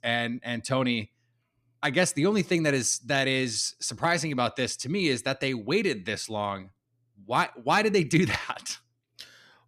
and, and tony i guess the only thing that is that is surprising about this to me is that they waited this long why, why did they do that